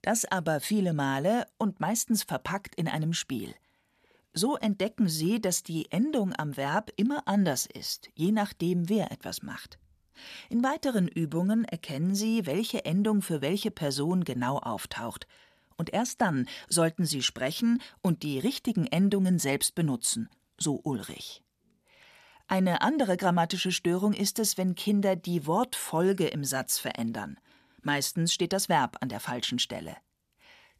Das aber viele Male und meistens verpackt in einem Spiel. So entdecken sie, dass die Endung am Verb immer anders ist, je nachdem, wer etwas macht. In weiteren Übungen erkennen sie, welche Endung für welche Person genau auftaucht. Und erst dann sollten sie sprechen und die richtigen Endungen selbst benutzen, so Ulrich. Eine andere grammatische Störung ist es, wenn Kinder die Wortfolge im Satz verändern. Meistens steht das Verb an der falschen Stelle.